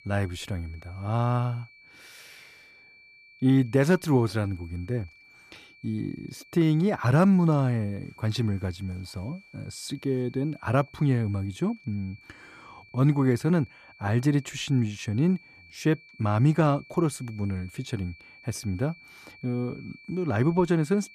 라이브 실황입니다. 아. 이 (desert r 트 로즈라는 곡인데 이 스팅이 아랍 문화에 관심을 가지면서 쓰게 된 아랍풍의 음악이죠. 음, 원곡에서는 알제리 출신 뮤지션인 셰프 마미가 코러스 부분을 피처링 했습니다. 라이브 버전에서는